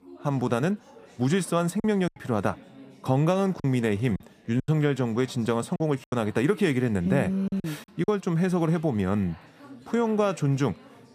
무질서한 생명력이 필요하다. 건강은 국민의 힘, 윤석열 정부의 진정한 성공을 기원하겠다. 이렇게 얘기를 했는데, 음. 이걸 좀 해석을 해보면, 포용과 존중,